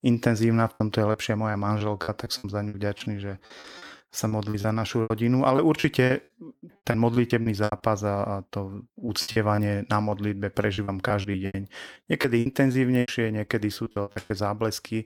intenzívna, v tomto je lepšia moja manželka, tak som za ňu vďačný, že sa modli za našu rodinu. Ale určite ten modlitebný zápas a, a to úctievanie na modlitbe prežívam každý deň. Niekedy intenzívnejšie, niekedy sú to také záblesky,